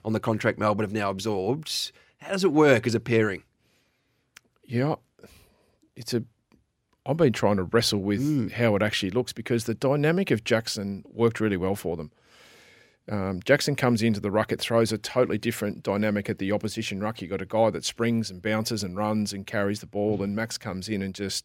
on the contract Melbourne have now absorbed. How does it work as a pairing? Yeah. You know, i I've been trying to wrestle with mm. how it actually looks because the dynamic of Jackson worked really well for them. Um, Jackson comes into the ruck, it throws a totally different dynamic at the opposition ruck. You've got a guy that springs and bounces and runs and carries the ball and Max comes in and just,